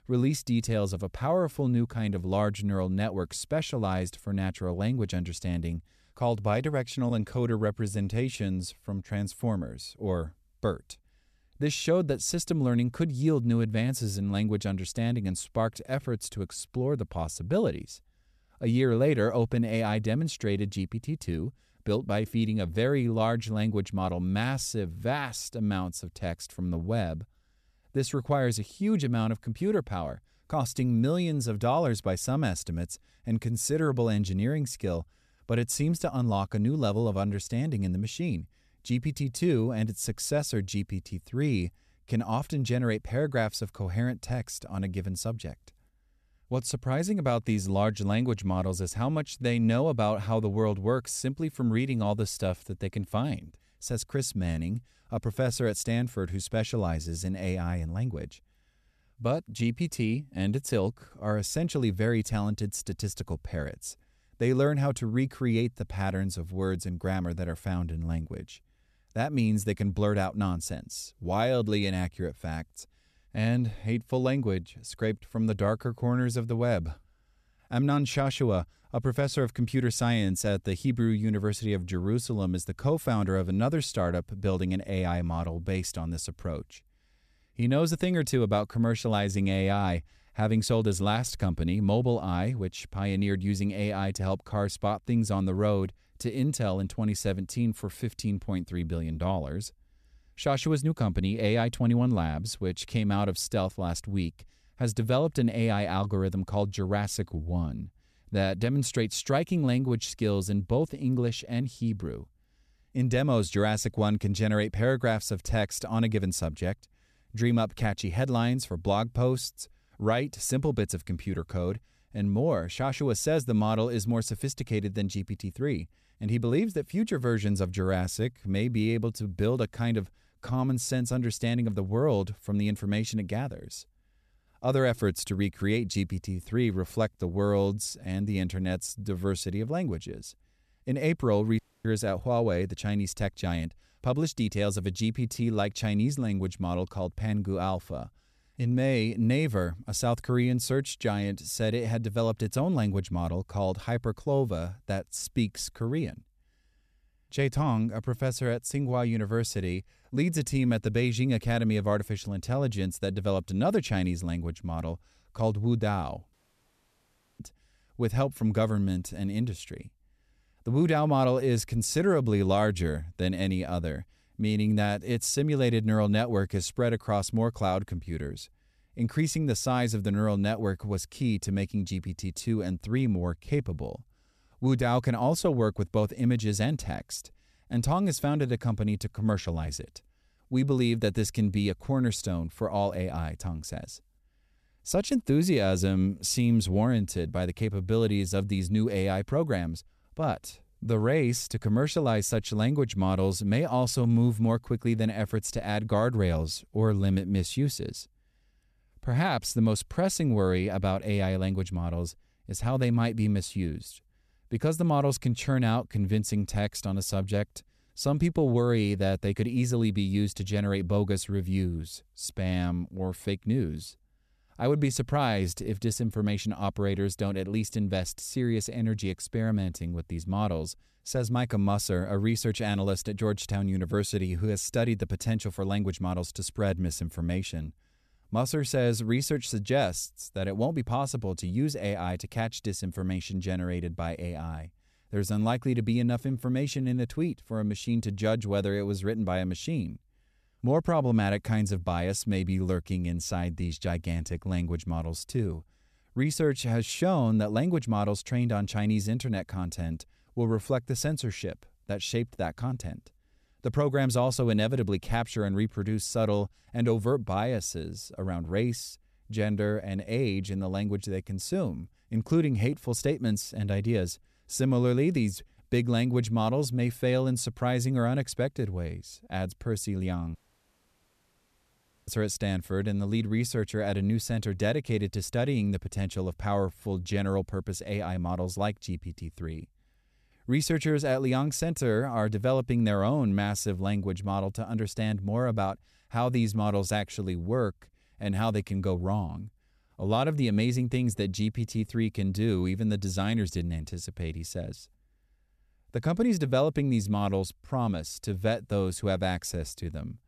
Released details of a powerful new kind of large neural network specialized for natural language understanding, called bidirectional encoder representations from transformers, or BERT. This showed that system learning could yield new advances in language understanding and sparked efforts to explore the possibilities. A year later, OpenAI demonstrated GPT 2, built by feeding a very large language model massive, vast amounts of text from the web. This requires a huge amount of computer power, costing millions of dollars by some estimates, and considerable engineering skill, but it seems to unlock a new level of understanding in the machine. GPT 2 and its successor GPT 3 can often generate paragraphs of coherent text on a given subject. What's surprising about these large language models is how much they know about how the world works simply from reading all the stuff that they can find. As Chris Manning, a professor at Stanford who specializes in AI and language. But GPT and its ilk are essentially very talented statistical parrots. They learn how to recreate the patterns of words and grammar that are found in language. That means they can blurt out nonsense, wildly inaccurate facts, and hateful language scraped from the darker corners of the web. Amnon Shoshua, a professor of computer science at the Hebrew University of Jerusalem, is the co-founder of another startup building an AI model based on this approach. He knows a thing or two about commercializing AI, having sold his last company, Mobileye, which pioneered using AI to help cars spot things on the road, to Intel in 2017 for $15.3 billion. Shoshua's new company, AI21 Labs, which came out of stealth last week, has developed an AI algorithm called Jurassic One that demonstrates striking language skills in both English and Hebrew. In demos, Jurassic One can generate paragraphs of text on a given subject, dream up catchy headlines for blog posts, write simple bits of computer code, and more. Joshua says the model is more sophisticated than GPT-3, and he believes that future versions of Jurassic may be able to build a kind of common sense understanding of the world from the information it gathers. Other efforts to recreate GPT-3 reflect the world's and the Internet's diversity of languages. In April, researchers at Huawei, the Chinese tech giant, published details of a GPT-like Chinese language model called Pangu Alpha. In May, Naver, a South Korean search giant, said it had developed its own language model called HyperClova that speaks Korean. Jie Tong, a professor at Tsinghua University, leads a team at the Beijing Academy of Artificial Intelligence that developed another Chinese language model called Wudao, enlightenment, with help from government and industry. The Wudao model is considerably larger than any other, meaning that its simulated neural network is spread across more cloud computers. Increasing the size of the neural network was key to making GPT-2 and 3 more capable. Wu Dao can also work with both images and text, and Tong has founded a company to commercialize it. We believe that this can be a cornerstone for all AI, Tong says. Such enthusiasm seems warranted by the capabilities of these new AI programs, but the race to commercialize such language models may also move more quickly than efforts to add guardrails or limit misuses. Perhaps the most pressing worry about AI language models is how they might be misused. Because the models can churn out convincing text on a subject, some people worry that they could easily be used to generate bogus reviews, spam, or fake news. "I would be surprised if disinformation operators don't at least invest serious energy experimenting with these models," says Micah Musser, a research analyst at Georgetown University who has studied the potential for language models to spread misinformation. Musser says research suggests that it won't be possible to use AI to catch disinformation generated by AI; there's unlikely to be enough information in a tweet for a machine to judge whether it was written by a machine. More problematic kinds of bias may be lurking inside these gigantic language models, too. Research has shown that language models trained on Chinese Internet content will reflect the censorship that shaped that content. The programs also inevitably capture and reproduce subtle and overt biases around race, gender, and age in the language they consume, including hateful statements and ideas. Similarly, these big language models may fail in surprising or unexpected ways, adds Percy Liang, professor at Stanford and the lead researcher at a new center dedicated to studying the potential of powerful general purpose AI models like GPT 3. Researchers at Liang Center are developing their own massive language model to understand more about how these models actually work and how they can go wrong. A lot of the amazing things that GPT-3 can do, even the designers didn't anticipate, he says. The companies developing these models promise to vet those who have access to them.